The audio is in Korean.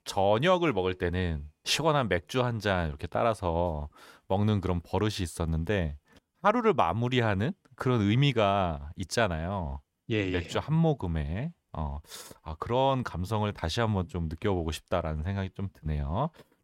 저녁을 먹을 때는 시원한 맥주 한잔 이렇게 따라서 먹는 그런 버릇이 있었는데 하루를 마무리하는 그런 의미가 있잖아요. 예. 예. 맥주 한 모금에. 어. 아, 그런 감성을 다시 한번 좀 느껴보고 싶다라는 생각이 좀 드네요.